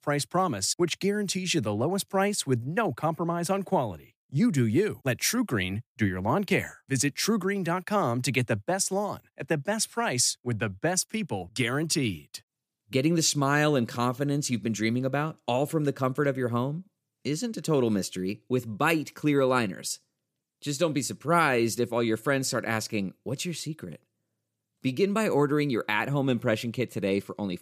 price promise, which guarantees you the lowest price with no compromise on quality. You do you. Let TrueGreen do your lawn care. Visit truegreen.com to get the best lawn at the best price with the best people guaranteed. Getting the smile and confidence you've been dreaming about all from the comfort of your home isn't a total mystery with Bite Clear Aligners. Just don't be surprised if all your friends start asking, "What's your secret?" Begin by ordering your at-home impression kit today for only